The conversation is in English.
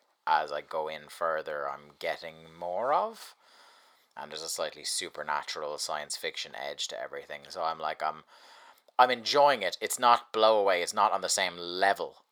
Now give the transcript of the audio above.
as I go in further, I'm getting more of, and there's a slightly supernatural science fiction edge to everything. So I'm like, I'm I'm enjoying it. It's not blow away. It's not on the same level